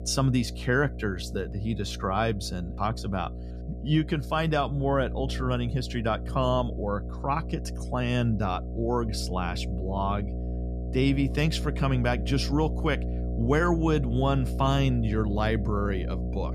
some of these characters that he describes and talks about you can find out more at ultrarunninghistory.com or crockettclan.org slash blog Davey, thanks for coming back. Just real quick, where would one find your library of